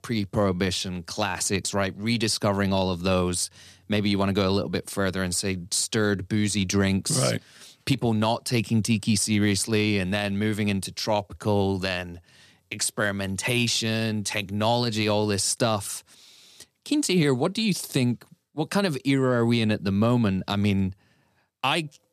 pre-prohibition classics, right? Rediscovering all of those. Maybe you want to go a little bit further and say stirred boozy drinks, right. people not taking tiki seriously, and then moving into tropical then. Experimentation, technology, all this stuff. Keen to hear what do you think? What kind of era are we in at the moment? I mean, I